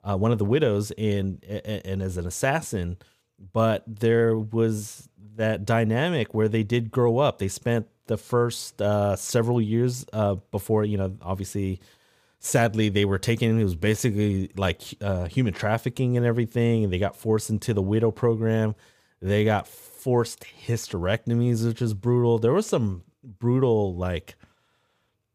one of the widows and and as an assassin but there was that dynamic where they did grow up they spent the first uh, several years uh, before you know obviously Sadly, they were taken. It was basically like uh human trafficking and everything. And They got forced into the widow program. They got forced hysterectomies, which is brutal. There was some brutal, like,